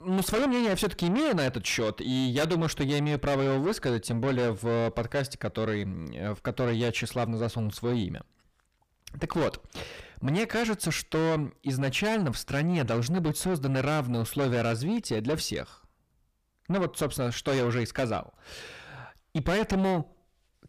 ну, свое мнение я все-таки имею на этот счет, и я думаю, что я имею право его высказать, тем более в подкасте, который, в который я тщеславно засунул свое имя. Так вот, мне кажется, что изначально в стране должны быть созданы равные условия развития для всех. Ну вот, собственно, что я уже и сказал. И поэтому